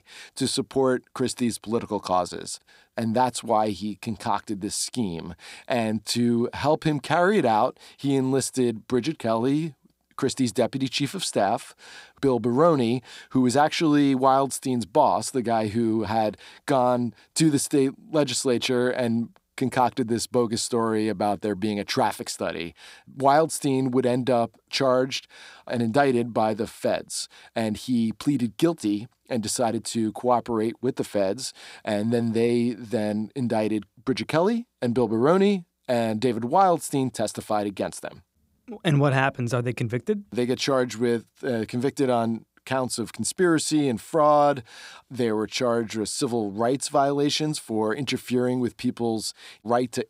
to support Christie's political causes. And that's why he concocted this scheme. And to help him carry it out, he enlisted Bridget Kelly, Christie's deputy chief of staff, Bill Baroni, who was actually Wildstein's boss, the guy who had gone to the state legislature and concocted this bogus story about there being a traffic study, Wildstein would end up charged and indicted by the feds. And he pleaded guilty and decided to cooperate with the feds. And then they then indicted Bridget Kelly and Bill Baroni, and David Wildstein testified against them. And what happens? Are they convicted? They get charged with, uh, convicted on... Counts of conspiracy and fraud, they were charged with civil rights violations for interfering with people's right to